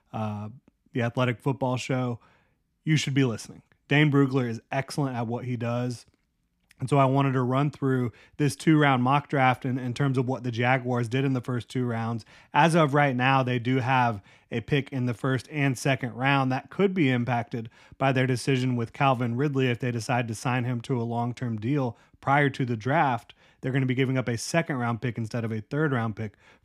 uh, The Athletic Football Show you should be listening. Dane Brugler is excellent at what he does. And so I wanted to run through this two-round mock draft in, in terms of what the Jaguars did in the first two rounds. As of right now, they do have a pick in the first and second round that could be impacted by their decision with Calvin Ridley if they decide to sign him to a long-term deal prior to the draft they're going to be giving up a second round pick instead of a third round pick